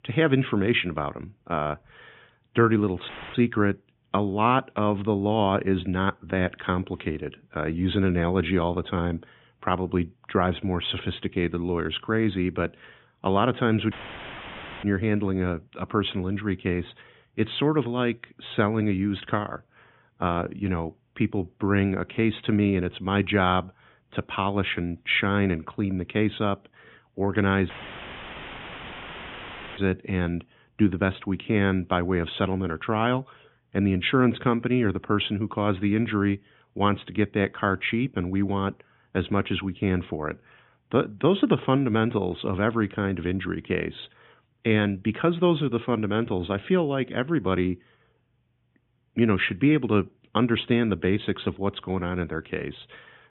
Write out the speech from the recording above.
to have information about them. Uh, dirty little secret. A lot of the law is not that complicated. Uh, I use an analogy all the time, probably drives more sophisticated lawyers crazy, but a lot of times when you're handling a, a personal injury case, it's sort of like selling a used car. Uh, you know, people bring a case to me, and it's my job to polish and shine and clean the case up, organize it, and do the best we can by way of settlement or trial. And the insurance company or the person who caused the injury. Wants to get that car cheap, and we want as much as we can for it. The, those are the fundamentals of every kind of injury case, and because those are the fundamentals, I feel like everybody, you know, should be able to understand the basics of what's going on in their case.